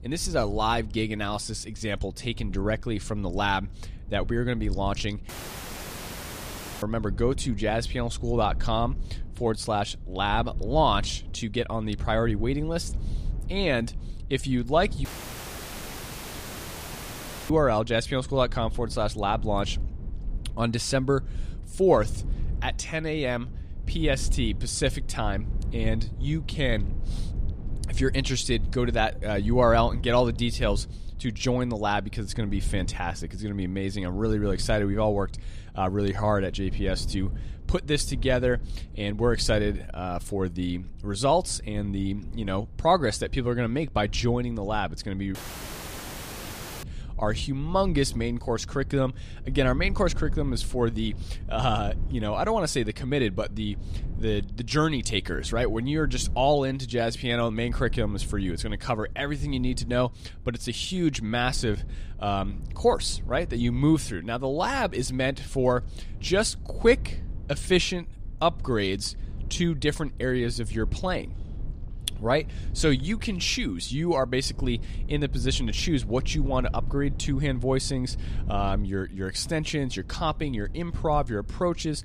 and this is a live gig analysis example taken directly from the lab that we are going to be launching Now, remember, go to jazzpianoschool.com forward slash lab launch to get on the priority waiting list and. If you'd like, you uh, URL, jspnlschool.com forward slash lab launch on December 4th at 10 a.m. PST Pacific time. And you can, if you're interested, go to that uh, URL and get all the details to join the lab because it's going to be fantastic. It's going to be amazing. I'm really, really excited. We've all worked uh, really hard at JPS to. Put this together, and we're excited uh, for the results and the you know progress that people are going to make by joining the lab. It's going to be our humongous main course curriculum. Again, our main course curriculum is for the uh, you know I don't want to say the committed, but the the the journey takers. Right when you're just all into jazz piano, the main curriculum is for you. It's going to cover everything you need to know, but it's a huge, massive um, course, right? That you move through. Now, the lab is meant for just quick efficient upgrades to different areas of your playing right so you can choose you are basically in the position to choose what you want to upgrade 2 hand voicings um, your your extensions your copying your improv your approaches